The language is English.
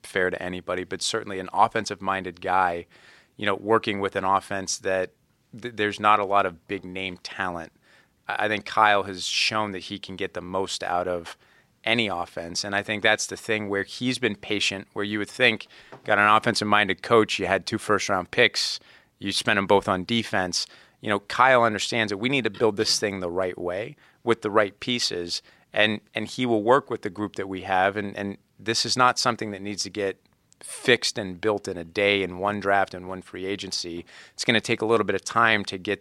fair to anybody. But certainly, an offensive minded guy, you know, working with an offense that there's not a lot of big name talent i think kyle has shown that he can get the most out of any offense and i think that's the thing where he's been patient where you would think got an offensive minded coach you had two first round picks you spent them both on defense you know kyle understands that we need to build this thing the right way with the right pieces and and he will work with the group that we have and and this is not something that needs to get Fixed and built in a day in one draft and one free agency, it's going to take a little bit of time to get